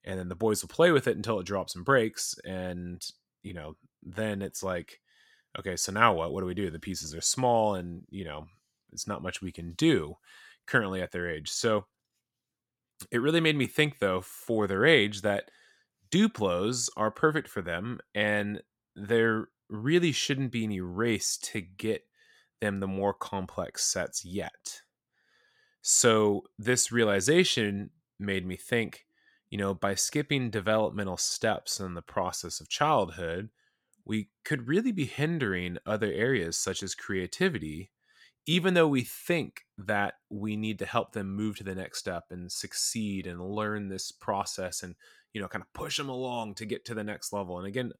and then the boys will play with it until it drops and breaks and you know then it's like okay so now what what do we do the pieces are small and you know it's not much we can do currently at their age so it really made me think though for their age that Duplos are perfect for them, and there really shouldn't be any race to get them the more complex sets yet. So, this realization made me think you know, by skipping developmental steps in the process of childhood, we could really be hindering other areas such as creativity even though we think that we need to help them move to the next step and succeed and learn this process and you know kind of push them along to get to the next level and again